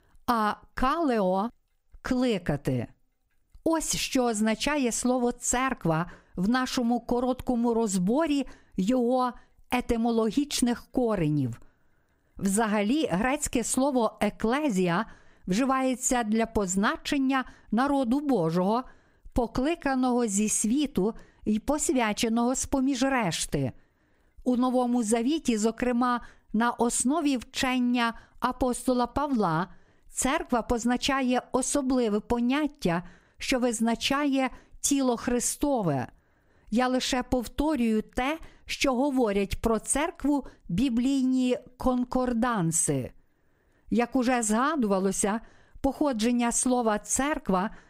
а калео кликати. Ось що означає слово церква. В нашому короткому розборі його. Етимологічних коренів. Взагалі, грецьке слово еклезія вживається для позначення народу Божого, покликаного зі світу і посвяченого споміж решти. У Новому Завіті, зокрема, на основі вчення апостола Павла, церква позначає особливе поняття, що визначає тіло Христове. Я лише повторюю те, що говорять про церкву біблійні конкорданси. Як уже згадувалося, походження слова церква